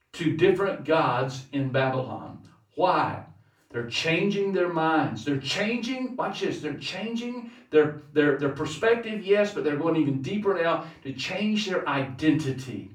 to different gods in Babylon. Why? They're changing their minds. They're changing, watch this, they're changing their, their, their perspective, yes, but they're going even deeper now to change their identity.